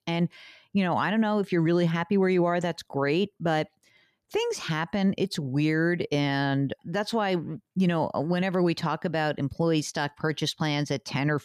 And, you know, I don't know if you're really happy where you are, that's great, but things happen. It's weird. And that's why, you know, whenever we talk about employee stock purchase plans at 10 or